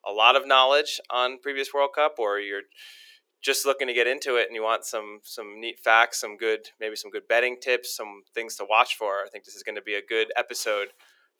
a lot of knowledge on previous World Cup or you're just looking to get into it and you want some, some neat facts, some good, maybe some good betting tips, some things to watch for. I think this is going to be a good episode